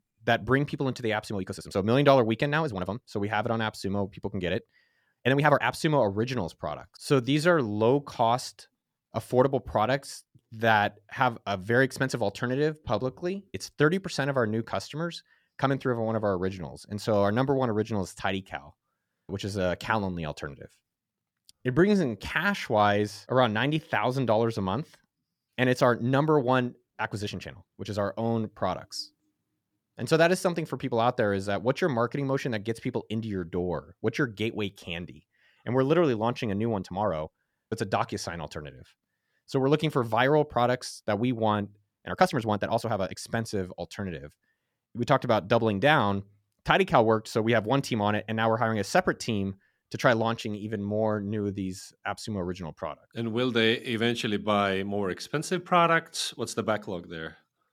that bring people into the AppSumo ecosystem? So Million Dollar Weekend now is one of them. So we have it on AppSumo. People can get it. And then we have our AppSumo Originals products. So these are low-cost, affordable products that have a very expensive alternative publicly. It's 30% of our new customers coming through one of our originals. And so our number one original is TidyCal, which is a Cal-only alternative. It brings in cash-wise around $90,000 a month. And it's our number one acquisition channel, which is our own products. And so that is something for people out there is that what's your marketing motion that gets people into your door? What's your gateway candy? And we're literally launching a new one tomorrow that's a DocuSign alternative. So we're looking for viral products that we want and our customers want that also have an expensive alternative. We talked about doubling down. TidyCal worked, so we have one team on it. And now we're hiring a separate team to try launching even more new of these AppSumo original products. And will they eventually buy more expensive products? What's the backlog there?